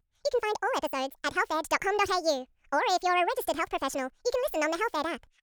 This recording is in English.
You can find all episodes at healthed.com.au or if you're a registered health professional, you can listen on the HealthEd app